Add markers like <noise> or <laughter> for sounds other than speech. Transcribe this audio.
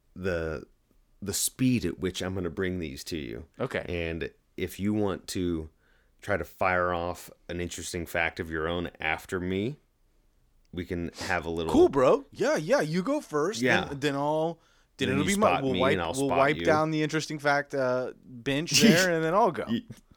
the the speed at which I'm gonna bring these to you. Okay. And if you want to try to fire off an interesting fact of your own after me, we can have a little cool bro. Yeah, yeah. You go first. Yeah and then I'll then it'll be my wipe down the interesting fact uh, bench there <laughs> and then I'll go. <laughs>